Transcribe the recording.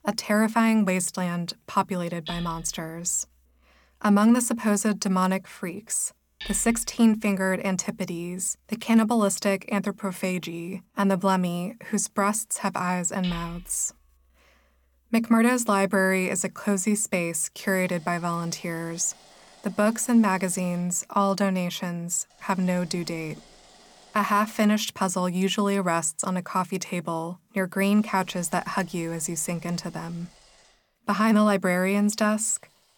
a terrifying wasteland populated by monsters. Among the supposed demonic freaks, the 16 fingered antipodes, the cannibalistic anthropophagi, and the blemmy, whose breasts have eyes and mouths. McMurdo's library is a cozy space curated by volunteers. The books and magazines, all donations, have no due date. A half finished puzzle usually rests on a coffee table near green couches that hug you as you sink into them. Behind the librarian's desk,